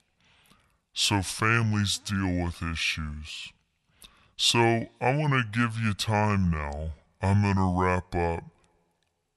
So families deal with issues. So I want to give you time now. I'm going to wrap up,